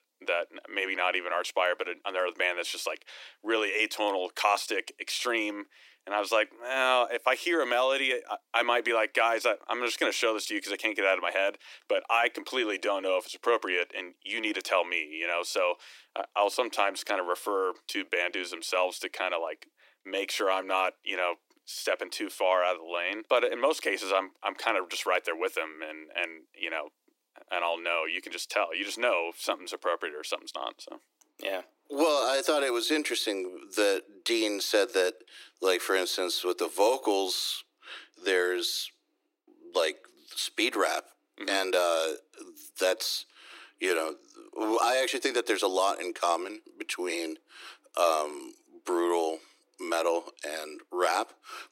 that maybe not even artspire but another band that's just like really atonal caustic extreme and i was like well if i hear a melody i, I might be like guys I, i'm just going to show this to you because i can't get it out of my head but i completely don't know if it's appropriate and you need to tell me you know so uh, i'll sometimes kind of refer to bandos themselves to kind of like make sure i'm not you know stepping too far out of the lane but in most cases i'm, I'm kind of just right there with them and and you know and i'll know you can just tell you just know if something's appropriate or something's not so yeah well i thought it was interesting that dean said that like, for instance, with the vocals, there's like speed rap. Mm-hmm. And uh, that's, you know, I actually think that there's a lot in common between um, brutal metal and rap.